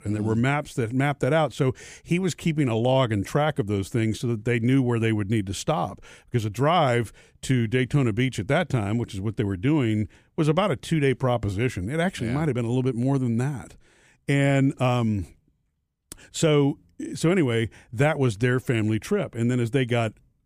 and there were maps that mapped that out, so he was keeping a log and track of those things so that they knew where they would need to stop because a drive to Daytona Beach at that time, which is what they were doing, was about a two day proposition. It actually yeah. might have been a little bit more than that and um so so anyway, that was their family trip and then, as they got